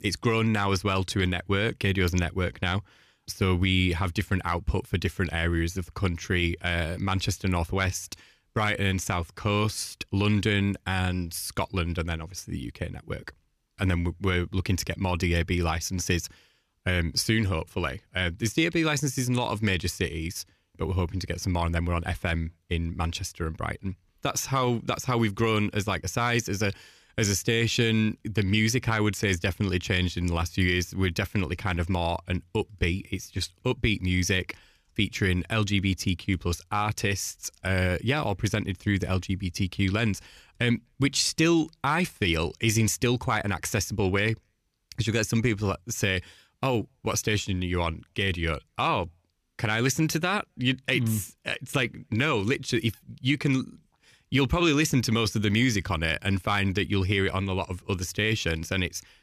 it's grown now as well to a network. KDO's a network now. So we have different output for different areas of the country. Uh, Manchester Northwest, Brighton, South Coast, London and Scotland, and then obviously the UK network. And then we're looking to get more DAB licenses um, soon, hopefully. Uh, There's DAB licenses in a lot of major cities, but we're hoping to get some more. And then we're on FM in Manchester and Brighton. That's how that's how we've grown as like a size as a as a station. The music I would say has definitely changed in the last few years. We're definitely kind of more an upbeat. It's just upbeat music featuring LGBTQ plus artists. Uh, yeah, all presented through the LGBTQ lens. Um, which still, I feel, is in still quite an accessible way. Because you'll get some people that say, Oh, what station are you on? gaydio Oh, can I listen to that? You, it's mm. it's like, no, literally if you can You'll probably listen to most of the music on it and find that you'll hear it on a lot of other stations and it's